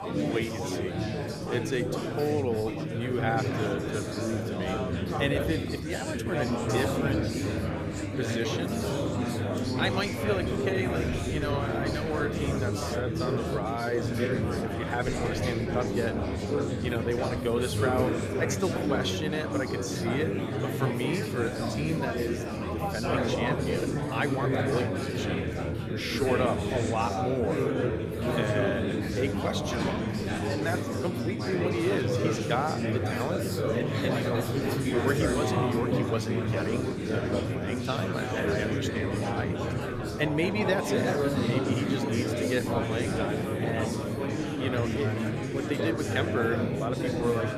wait and see it's a total you have to to prove to me and if, if if the avalanche were in a different position i might feel like okay like you know i know we're a team that's that's on the rise and and if we haven't won a stanley cup yet and you know they want to go this route i'd still question it but i could see it but for me for a team that is the defending champion i want the goalie position shored up a lot more than a question mark and that's completely what he is he's got the talent and and you know he where he was in new york he wasn't getting the the playing time and i understand why and maybe that's it maybe he just needs to get more playing time and you know it what they did with Kemper, and a lot of people were like,